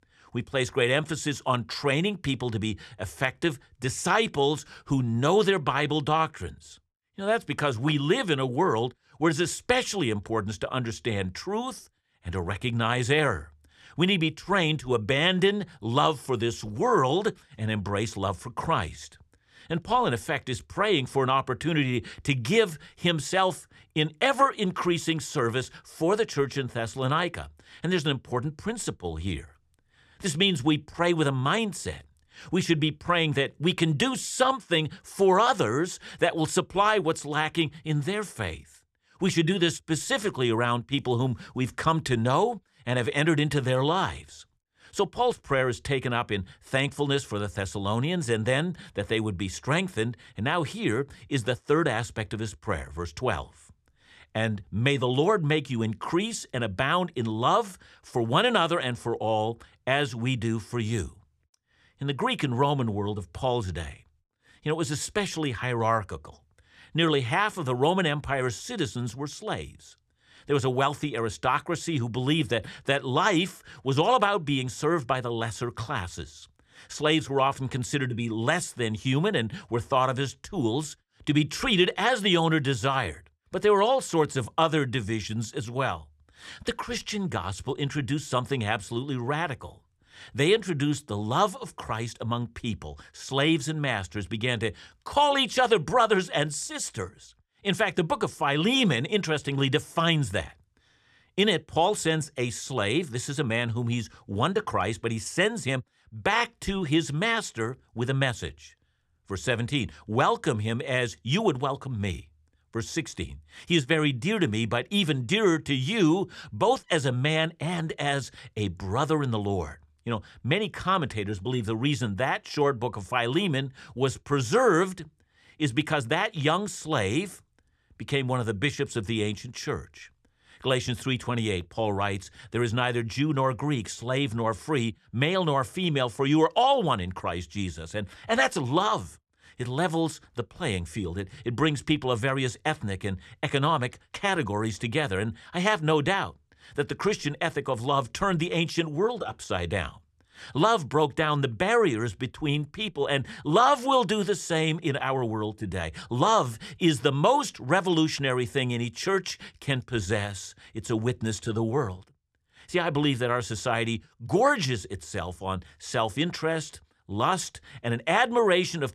We place great emphasis on training people to be effective disciples who know their Bible doctrines. You know, that's because we live in a world where it's especially important to understand truth and to recognize error. We need to be trained to abandon love for this world and embrace love for Christ. And Paul, in effect, is praying for an opportunity to give himself in ever increasing service for the church in Thessalonica. And there's an important principle here. This means we pray with a mindset. We should be praying that we can do something for others that will supply what's lacking in their faith. We should do this specifically around people whom we've come to know and have entered into their lives. So Paul's prayer is taken up in thankfulness for the Thessalonians and then that they would be strengthened. And now here is the third aspect of his prayer, verse 12. And may the Lord make you increase and abound in love for one another and for all. As we do for you. In the Greek and Roman world of Paul's day, you know, it was especially hierarchical. Nearly half of the Roman Empire's citizens were slaves. There was a wealthy aristocracy who believed that, that life was all about being served by the lesser classes. Slaves were often considered to be less than human and were thought of as tools to be treated as the owner desired. But there were all sorts of other divisions as well. The Christian gospel introduced something absolutely radical. They introduced the love of Christ among people. Slaves and masters began to call each other brothers and sisters. In fact, the book of Philemon interestingly defines that. In it, Paul sends a slave this is a man whom he's won to Christ, but he sends him back to his master with a message. Verse 17 Welcome him as you would welcome me. Verse 16. He is very dear to me, but even dearer to you, both as a man and as a brother in the Lord. You know, many commentators believe the reason that short book of Philemon was preserved is because that young slave became one of the bishops of the ancient church. Galatians 3:28. Paul writes, "There is neither Jew nor Greek, slave nor free, male nor female, for you are all one in Christ Jesus." And and that's love it levels the playing field it it brings people of various ethnic and economic categories together and i have no doubt that the christian ethic of love turned the ancient world upside down love broke down the barriers between people and love will do the same in our world today love is the most revolutionary thing any church can possess it's a witness to the world see i believe that our society gorges itself on self-interest lust and an admiration of